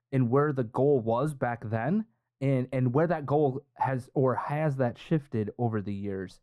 and where the goal was back then and and where that goal has or has that shifted over the years